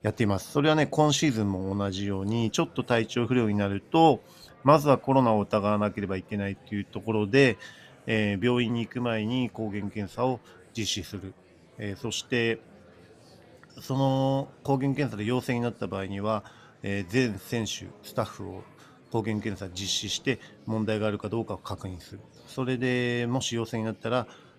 やっています。それはね、今シーズンも同じように、ちょっと体調不良になると、まずはコロナを疑わなければいけないっていうところで、えー、病院に行く前に抗原検査を実施する、えー。そして、その抗原検査で陽性になった場合には、えー、全選手、スタッフを、抗原検査を実施して問題があるかどうかを確認する。それでもし陽性になったら